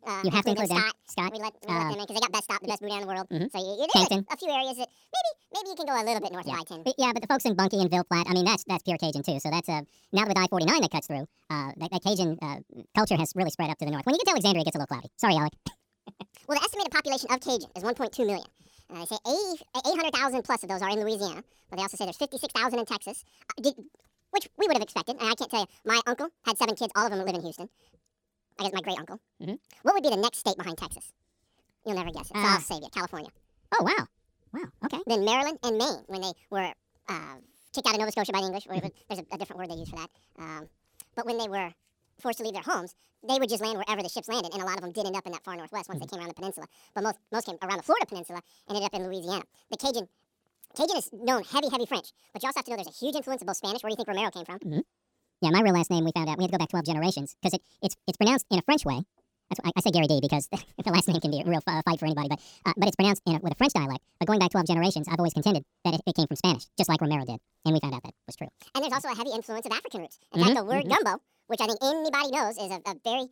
uh, you have to include them. Them. Scott, Scott, we let we'd uh, let them in because they got best stop, the you, best boudin in the world. Mm-hmm. So you, you're, there's a, a few areas that maybe maybe you can go a little bit north yeah. of I-10. But yeah, but the folks in Bunkie and Ville Platte, I mean, that's that's pure Cajun too. So that's uh, now that with I-49 that cuts through. Uh, that, that Cajun uh, culture has really spread up to the north. When you get to Alexandria, it gets a little cloudy. Sorry, Alec. well, the estimated population of Cajun is 1.2 million. Uh, they say 800,000 plus of those are in Louisiana, but they also say there's 56,000 in Texas, uh, did, which we would have expected. I, mean, I can't tell you. My uncle had seven kids, all of them live in Houston. I guess my great uncle. Mm-hmm. What would be the next state behind Texas? You'll never guess it. So uh, I'll save you California. Oh, wow. Wow. Okay. Then Maryland and Maine when they were uh, kicked out of Nova Scotia by the English. Mm-hmm. Would, there's a, a different word they use for that. Um, but when they were forced to leave their homes, they would just land wherever the ships landed. And a lot of them did end up in that far Northwest once mm-hmm. they came around the peninsula but most, most came around the florida peninsula and ended up in louisiana the cajun cajun is known heavy heavy french but you also have to know there's a huge influence of both spanish where do you think romero came from mm-hmm. yeah my real last name we found out we had to go back 12 generations because it, it's, it's pronounced in a french way That's why I, I say gary d because the last name can be a real fight for anybody but, uh, but it's pronounced in a, with a french dialect but going back 12 generations, i've always contended that it, it came from spanish, just like romero did, and we found out that was true. and there's also a heavy influence of african roots. in mm-hmm. fact, the word mm-hmm. gumbo, which i think anybody knows, is a, a very,